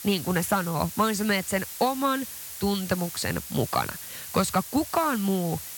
niin kuin ne sanoo, vaan sä menet sen oman tuntemuksen mukana. Koska kukaan muu